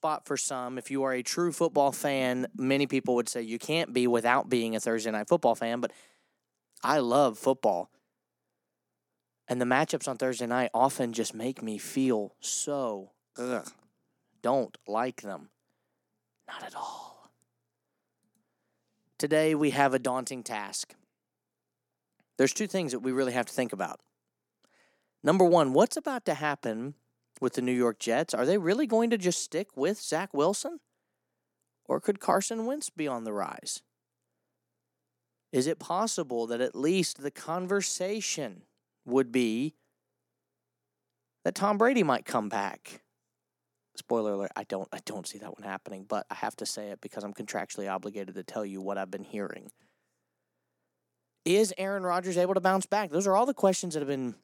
for some. If you are a true football fan, many people would say you can't be without being a Thursday Night football fan, but I love football. And the matchups on Thursday night often just make me feel so. Ugh, don't like them. Not at all. Today, we have a daunting task. There's two things that we really have to think about. Number one, what's about to happen with the New York Jets? Are they really going to just stick with Zach Wilson? Or could Carson Wentz be on the rise? Is it possible that at least the conversation? would be that Tom Brady might come back. Spoiler alert, I don't I don't see that one happening, but I have to say it because I'm contractually obligated to tell you what I've been hearing. Is Aaron Rodgers able to bounce back? Those are all the questions that have been